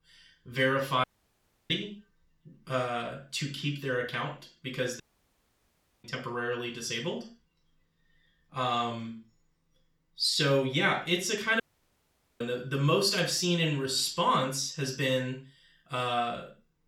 verify identity uh to keep their account because their temporarily disabled um so yeah it's a kind and the the most i've seen in response has been uh